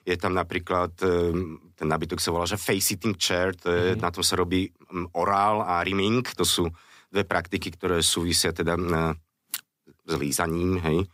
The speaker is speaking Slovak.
Je tam napríklad, ten nabytok sa volá, že face-sitting chair, to je, mm. na tom sa robí orál a rimming, to sú dve praktiky, ktoré súvisia teda s lízaním, hej.